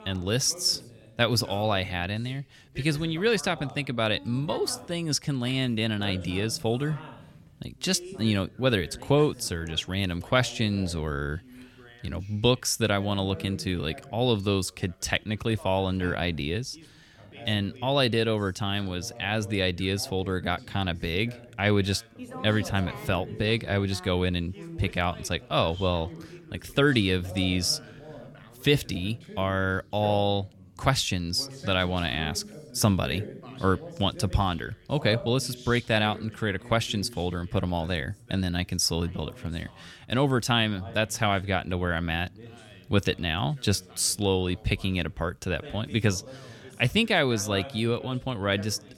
and lists. That was all I had in there. Because when you really stop and think about it, most things can land in an ideas folder. Like just, you know, whether it's quotes or just random questions or, you know, books that I want to look into, like all of those could technically fall under ideas. And all I did over time was, as the ideas folder got kind of big, I would just, every time it felt big, I would just go in and pick out and say, like, oh, well, like 30 of these 50 are all questions that i want to ask somebody or want to ponder okay well let's just break that out and create a questions folder and put them all there and then i can slowly build it from there and over time that's how i've gotten to where i'm at with it now just slowly picking it apart to that point because i think i was like you at one point where i just